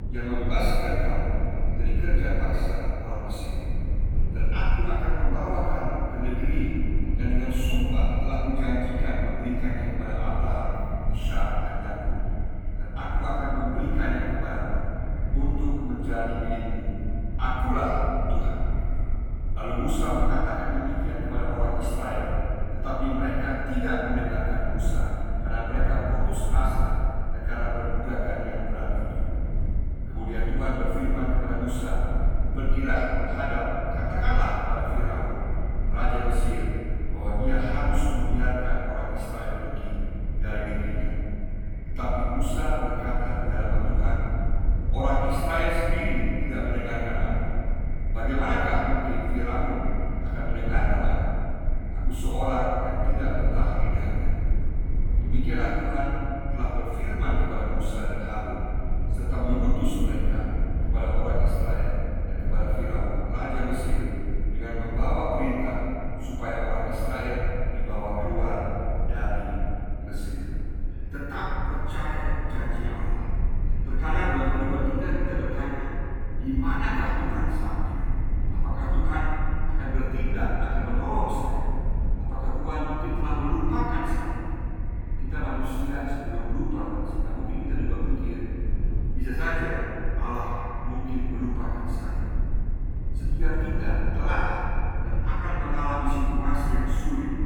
yang membebaskan kamu dari kerja paksa orang Mesir, dan Aku akan membawa kamu ke negeri yang dengan sumpah telah Kujanjikan memberikannya kepada Abraham, Ishak, dan Yakub, dan Aku akan memberikannya kepadamu untuk menjadi milikmu. Akulah Tuhan. Lalu Musa mengatakan demikian kepada orang Israel, tetapi mereka tidak mendengarkan Musa karena mereka putus asa dan karena perbudakan yang berat itu. Kemudian Tuhan berfirman kepada Musa, "Pergilah menghadap, katakanlah kepada Firaun, raja Mesir, bahwa ia harus membiarkan orang Israel pergi dari negerinya." Tetapi Musa berkata di hadapan Tuhan, "Orang Israel sendiri tidak mendengarkan aku. Bagaimanakah mungkin Firaun akan mendengarkan aku? Aku seorang yang tidak petah lidahnya." Demikianlah Tuhan telah berfirman kepada Musa dan Harun Serta mengutus mereka kepada orang Israel Dan kepada Firaun Raja Mesir Dengan membawa perintah Supaya orang Israel dibawa keluar dari Mesir Tetap percaya janji Allah Terkadang dalam kehidupan kita, kita bertanya di manakah Tuhan saat ini? Apakah Tuhan akan bertindak dan akan menolong saya? Apakah Tuhan mungkin telah melupakan saya? Kita, manusia cenderung lupa sehingga mungkin kita juga pikir bisa saja Allah mungkin melupakan saya. Setiap kita telah dan akan mengalami situasi yang sulit,